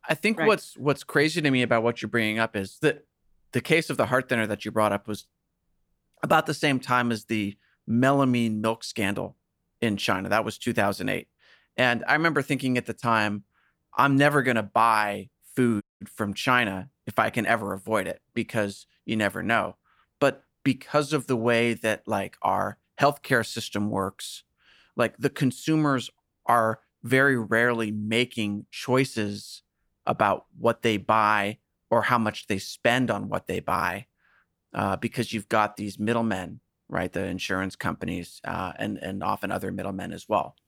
I think right. what's, what's crazy to me about what you're bringing up is that the case of the heart thinner that you brought up was about the same time as the melamine milk scandal in China. That was 2008. And I remember thinking at the time, I'm never going to buy food from China if I can ever avoid it because. You never know, but because of the way that like our healthcare system works, like the consumers are very rarely making choices about what they buy or how much they spend on what they buy, uh, because you've got these middlemen, right? The insurance companies uh, and and often other middlemen as well.